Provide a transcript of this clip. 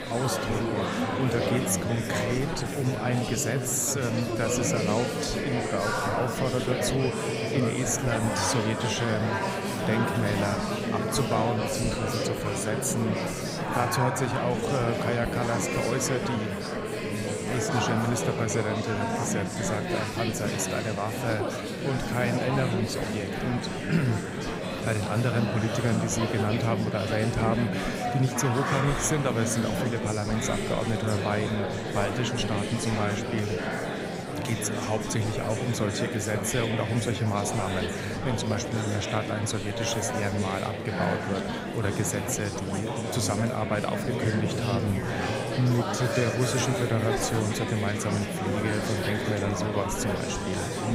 Ausdrücken. Und da geht es konkret um ein Gesetz, das es erlaubt in, oder auch auffordert dazu, in Estland sowjetische Denkmäler abzubauen bzw. zu versetzen. Dazu hat sich auch Kaya Kallas geäußert. Die estnische Ministerpräsidentin hat gesagt: ein Panzer ist eine Waffe und kein Erinnerungsobjekt. Und bei den anderen Politikern, die Sie genannt haben oder erwähnt haben, die nicht so hochrangig sind, aber es sind auch viele Parlamentsabgeordnete dabei, in baltischen Staaten zum Beispiel, geht es hauptsächlich auch um solche Gesetze und auch um solche Maßnahmen. Wenn zum Beispiel in einer Stadt ein sowjetisches Ehrenmal abgebaut wird oder Gesetze, die Zusammenarbeit aufgekündigt haben mit der Russischen Föderation zur gemeinsamen Pflege von Denkmälern, sowas zum Beispiel